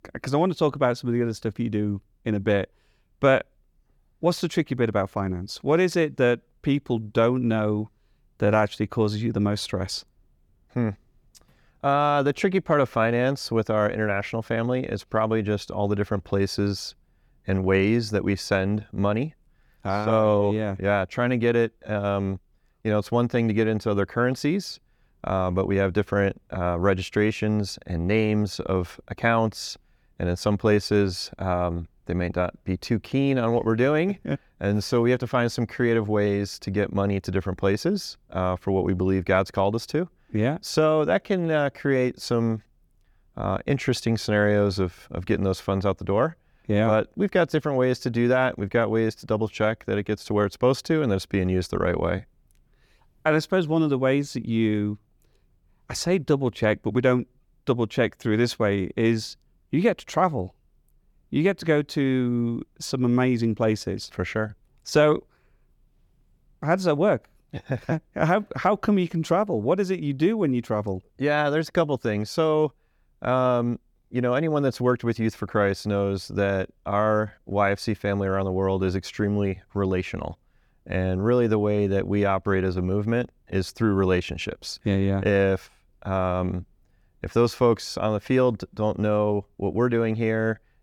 I want to talk about some of the other stuff you do in a bit, but what's the tricky bit about finance? What is it that people don't know that actually causes you the most stress? Hmm. Uh, the tricky part of finance with our international family is probably just all the different places and ways that we send money. Uh, so yeah yeah trying to get it um, you know it's one thing to get into other currencies uh, but we have different uh, registrations and names of accounts and in some places um, they may not be too keen on what we're doing yeah. and so we have to find some creative ways to get money to different places uh, for what we believe god's called us to yeah so that can uh, create some uh, interesting scenarios of, of getting those funds out the door yeah. But we've got different ways to do that. We've got ways to double-check that it gets to where it's supposed to and that it's being used the right way. And I suppose one of the ways that you, I say double-check, but we don't double-check through this way, is you get to travel. You get to go to some amazing places. For sure. So how does that work? how, how come you can travel? What is it you do when you travel? Yeah, there's a couple things. So um you know, anyone that's worked with Youth for Christ knows that our YFC family around the world is extremely relational, and really the way that we operate as a movement is through relationships. Yeah, yeah. If um, if those folks on the field don't know what we're doing here,